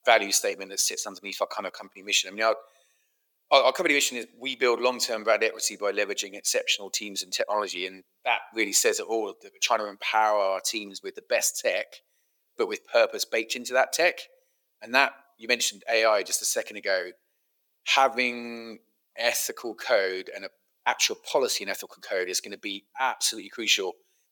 value statement that sits underneath our kind of company mission. I mean, our, our, our company mission is we build long-term value equity by leveraging exceptional teams and technology, and that really says it all. That we're trying to empower our teams with the best tech, but with purpose baked into that tech, and that. You mentioned AI just a second ago. Having ethical code and a actual policy and ethical code is going to be absolutely crucial